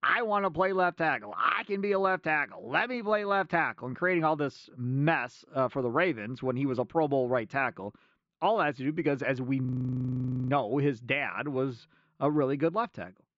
I want to play left tackle. I can be a left tackle. Let me play left tackle and creating all this mess uh, for the Ravens when he was a Pro Bowl right tackle. All that's to do because, as we know, his dad was a really good left tackle.